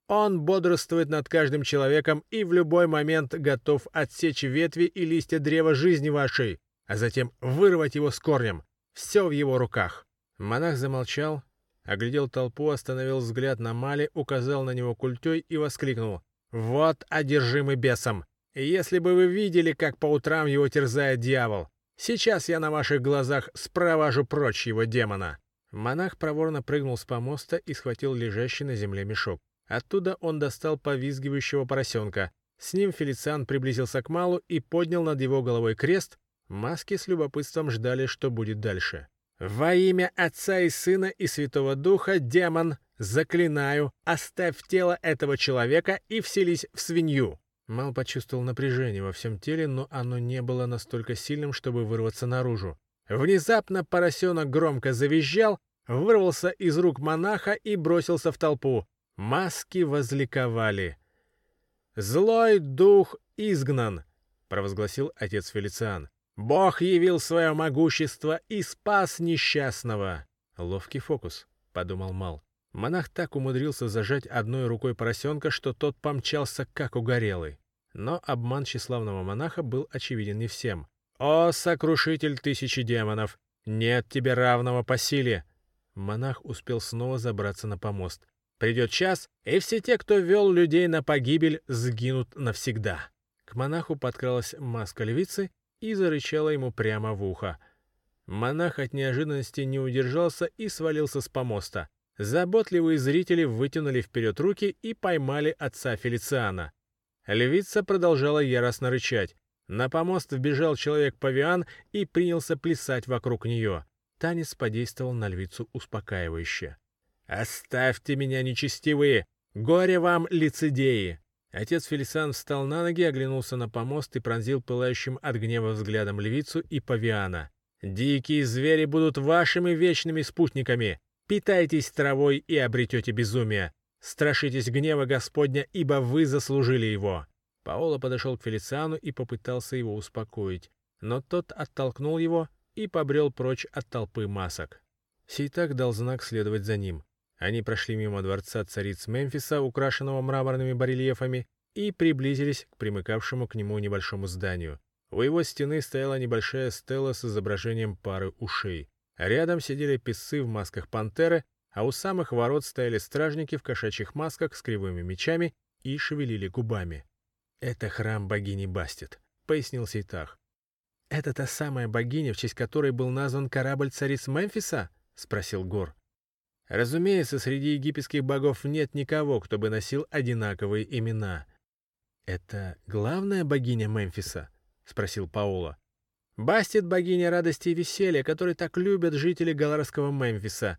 Он бодрствует над каждым человеком и в любой момент готов отсечь ветви и листья древа жизни вашей, а затем вырвать его с корнем. Все в его руках!» Монах замолчал, оглядел толпу, остановил взгляд на Мали, указал на него культей и воскликнул. «Вот одержимый бесом! Если бы вы видели, как по утрам его терзает дьявол! Сейчас я на ваших глазах спровожу прочь его демона!» Монах проворно прыгнул с помоста и схватил лежащий на земле мешок. Оттуда он достал повизгивающего поросенка. С ним Фелициан приблизился к Малу и поднял над его головой крест, Маски с любопытством ждали, что будет дальше. Во имя отца и сына и святого духа, демон, заклинаю, оставь тело этого человека и вселись в свинью. Мал почувствовал напряжение во всем теле, но оно не было настолько сильным, чтобы вырваться наружу. Внезапно поросенок громко завизжал, вырвался из рук монаха и бросился в толпу. Маски возликовали. Злой дух изгнан, провозгласил отец Фелициан. Бог явил свое могущество и спас несчастного. Ловкий фокус, — подумал Мал. Монах так умудрился зажать одной рукой поросенка, что тот помчался, как угорелый. Но обман тщеславного монаха был очевиден не всем. «О, сокрушитель тысячи демонов! Нет тебе равного по силе!» Монах успел снова забраться на помост. «Придет час, и все те, кто вел людей на погибель, сгинут навсегда!» К монаху подкралась маска львицы и зарычала ему прямо в ухо. Монах от неожиданности не удержался и свалился с помоста. Заботливые зрители вытянули вперед руки и поймали отца Фелициана. Львица продолжала яростно рычать. На помост вбежал человек-павиан и принялся плясать вокруг нее. Танец подействовал на львицу успокаивающе. «Оставьте меня, нечестивые! Горе вам, лицедеи!» Отец Фелисан встал на ноги, оглянулся на помост и пронзил пылающим от гнева взглядом львицу и павиана. «Дикие звери будут вашими вечными спутниками! Питайтесь травой и обретете безумие! Страшитесь гнева Господня, ибо вы заслужили его!» Паоло подошел к Фелициану и попытался его успокоить, но тот оттолкнул его и побрел прочь от толпы масок. Сейтак дал знак следовать за ним, они прошли мимо дворца цариц Мемфиса, украшенного мраморными барельефами, и приблизились к примыкавшему к нему небольшому зданию. У его стены стояла небольшая стела с изображением пары ушей. Рядом сидели песцы в масках пантеры, а у самых ворот стояли стражники в кошачьих масках с кривыми мечами и шевелили губами. «Это храм богини Бастет», — пояснил Сейтах. «Это та самая богиня, в честь которой был назван корабль цариц Мемфиса?» — спросил Гор. Разумеется, среди египетских богов нет никого, кто бы носил одинаковые имена. — Это главная богиня Мемфиса? — спросил Паула. — Бастит богиня радости и веселья, которой так любят жители Галарского Мемфиса.